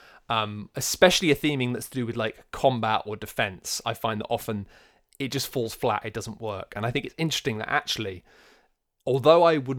um especially a theming that's to do with like combat or defense i find that often it just falls flat it doesn't work and i think it's interesting that actually although i